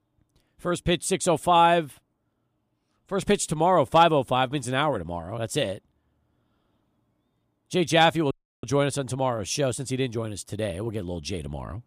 First pitch six oh five. First pitch tomorrow five oh five means an hour tomorrow. That's it. Jay Jaffe will join us on tomorrow's show since he didn't join us today. We'll get a little Jay tomorrow.